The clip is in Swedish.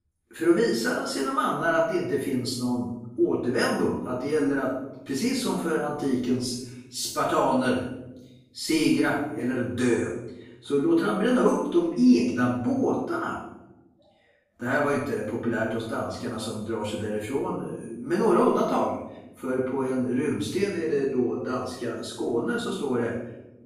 för att visa sina mannar att det inte finns någon återvändo, att det gäller att precis som för antikens spartaner segra eller dö. Så låter han bränna upp de egna båtarna. Det här var ju inte populärt hos danskarna som drar sig därifrån. Med några undantag. För på en runsten är det då danska Skåne så står det